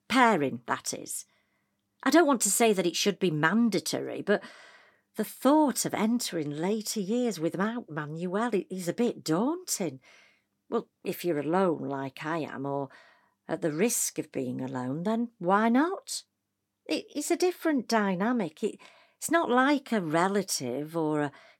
Pairing, that is. I don't want to say that it should be mandatory, but. The thought of entering later years without Manuel is a bit daunting. Well, if you're alone, like I am, or at the risk of being alone, then why not? It's a different dynamic. It's not like a relative or a